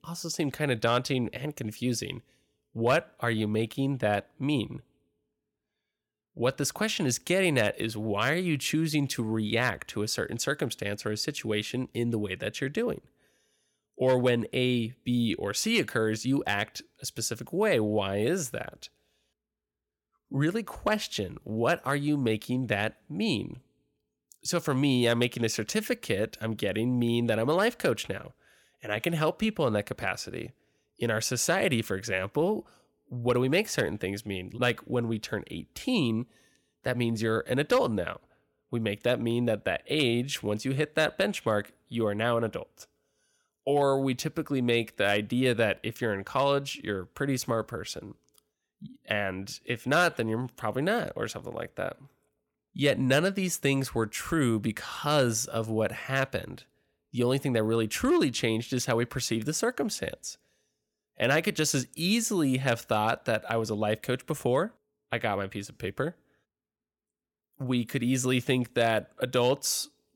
also seem kind of daunting and confusing. What are you making that mean? what this question is getting at is why are you choosing to react to a certain circumstance or a situation in the way that you're doing or when a b or c occurs you act a specific way why is that really question what are you making that mean so for me i'm making a certificate i'm getting mean that i'm a life coach now and i can help people in that capacity in our society for example what do we make certain things mean? Like when we turn 18, that means you're an adult now. We make that mean that that age, once you hit that benchmark, you are now an adult. Or we typically make the idea that if you're in college, you're a pretty smart person. And if not, then you're probably not, or something like that. Yet none of these things were true because of what happened. The only thing that really truly changed is how we perceive the circumstance. And I could just as easily have thought that I was a life coach before I got my piece of paper. We could easily think that adults,